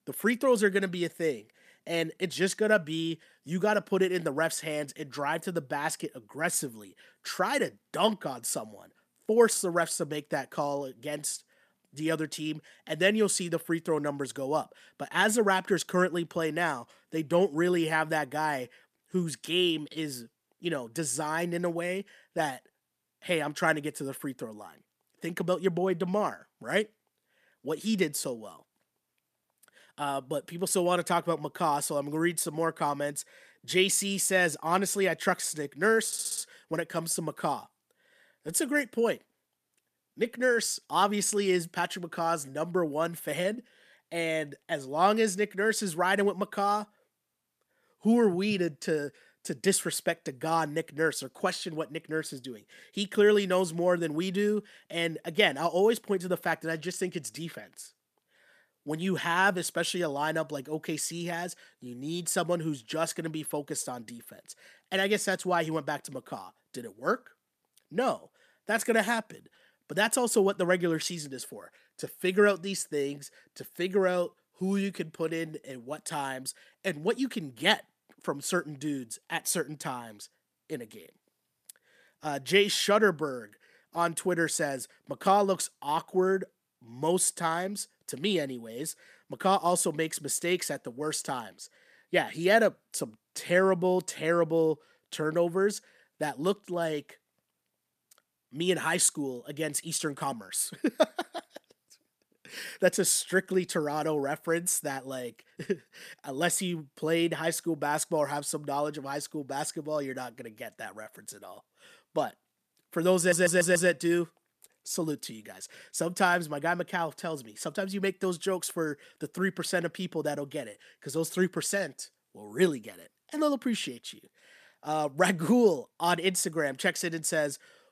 the free throws are going to be a thing. And it's just going to be you got to put it in the refs' hands and drive to the basket aggressively. Try to dunk on someone, force the refs to make that call against the other team. And then you'll see the free throw numbers go up. But as the Raptors currently play now, they don't really have that guy. Whose game is, you know, designed in a way that, hey, I'm trying to get to the free throw line. Think about your boy DeMar, right? What he did so well. Uh, But people still want to talk about McCaw, so I'm going to read some more comments. JC says, honestly, I trust Nick Nurse when it comes to McCaw. That's a great point. Nick Nurse obviously is Patrick McCaw's number one fan. And as long as Nick Nurse is riding with McCaw, who are we to... to to disrespect to God, Nick Nurse, or question what Nick Nurse is doing. He clearly knows more than we do. And again, I'll always point to the fact that I just think it's defense. When you have, especially a lineup like OKC has, you need someone who's just going to be focused on defense. And I guess that's why he went back to McCaw. Did it work? No, that's going to happen. But that's also what the regular season is for to figure out these things, to figure out who you can put in at what times and what you can get. From certain dudes at certain times in a game. Uh, Jay Shudderberg on Twitter says McCaw looks awkward most times to me, anyways. McCaw also makes mistakes at the worst times. Yeah, he had a, some terrible, terrible turnovers that looked like me in high school against Eastern Commerce. That's a strictly Toronto reference that like unless you played high school basketball or have some knowledge of high school basketball, you're not gonna get that reference at all. But for those that do, salute to you guys. Sometimes my guy McCall tells me, sometimes you make those jokes for the 3% of people that'll get it. Because those 3% will really get it and they'll appreciate you. Uh Ragul on Instagram checks in and says,